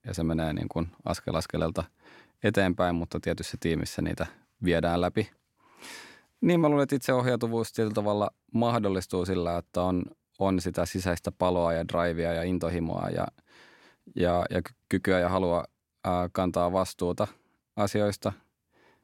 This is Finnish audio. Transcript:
ja, se menee niin kuin askel askeleelta eteenpäin, mutta tietyissä tiimissä niitä viedään läpi. Niin mä luulen, että itseohjautuvuus tietyllä tavalla mahdollistuu sillä, että on, on sitä sisäistä paloa ja draivia ja intohimoa ja, ja, ja kykyä ja halua kantaa vastuuta asioista.